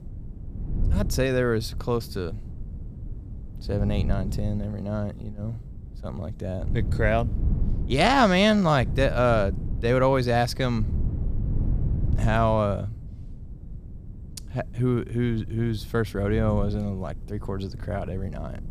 I'd say there was close to seven, eight, nine, ten every night. You know, something like that. Big crowd. Yeah, man. Like that. Uh, they would always ask him how. Uh, who, whose, whose first rodeo was in like three quarters of the crowd every night? It